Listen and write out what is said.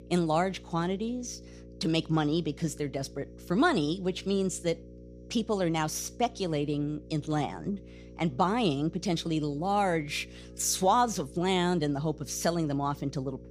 in large quantities to make money because they're desperate for money, which means that. People are now speculating in land and buying potentially large swaths of land in the hope of selling them off into little